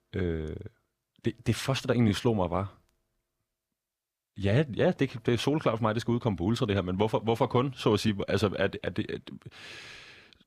øh, det, det første, der egentlig slog mig var, ja, ja, det, det er solklart for mig, at det skal udkomme på Ultra det her, men hvorfor, hvorfor kun så at sige, altså er det... Er det, er det